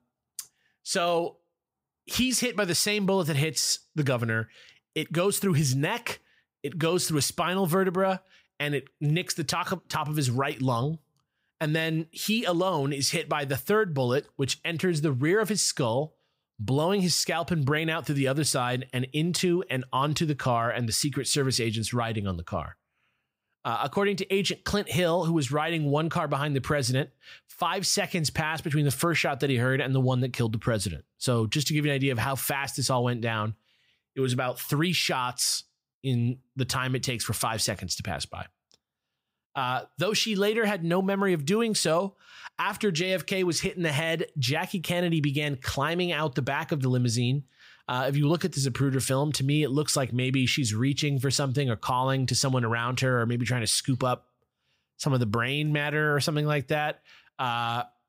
so he's hit by the same bullet that hits the governor it goes through his neck it goes through a spinal vertebra and it nicks the top of, top of his right lung and then he alone is hit by the third bullet, which enters the rear of his skull, blowing his scalp and brain out through the other side and into and onto the car and the Secret Service agents riding on the car. Uh, according to Agent Clint Hill, who was riding one car behind the president, five seconds passed between the first shot that he heard and the one that killed the president. So, just to give you an idea of how fast this all went down, it was about three shots in the time it takes for five seconds to pass by. Uh, though she later had no memory of doing so after JFK was hit in the head, Jackie Kennedy began climbing out the back of the limousine. Uh, if you look at the Zapruder film, to me, it looks like maybe she's reaching for something or calling to someone around her or maybe trying to scoop up some of the brain matter or something like that. Uh,